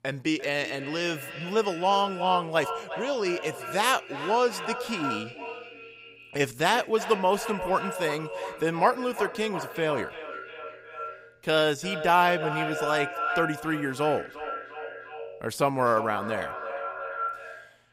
and be and live live a long long life. Really, if that was the key, if that was the most important thing, then Martin Luther King was a failure. Cuz he died when he was like 33 years old or somewhere around there.